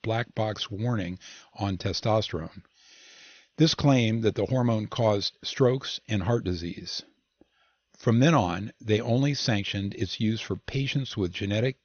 black box warning on testosterone. This claimed that the hormone caused strokes and heart disease. From then on, they only sanctioned its use for patients with genetic,